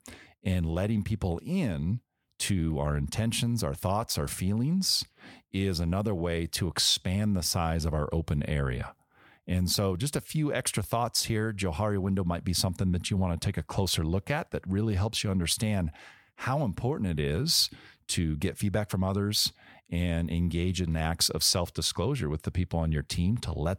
and letting people in to our intentions, our thoughts, our feelings is another way to expand the size of our open area. And so, just a few extra thoughts here. Johari window might be something that you want to take a closer look at that really helps you understand how important it is to get feedback from others and engage in acts of self disclosure with the people on your team to let